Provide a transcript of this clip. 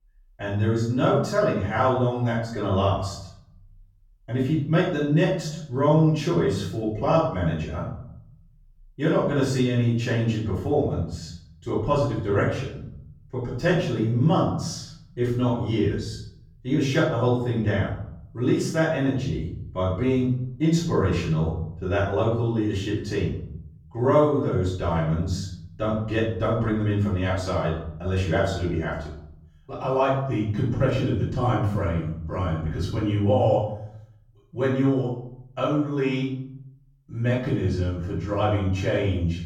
and there is no telling how long that's going to last. And if you make the next wrong choice for plant manager, you're not going to see any change in performance to a positive direction for potentially months, if not years. You're going to shut the whole thing down. Release that energy by being inspirational to that local leadership team. Grow those diamonds. Don't, get, don't bring them in from the outside unless you absolutely have to. I like the compression of the time frame, Brian, because when you are when your only mechanism for driving change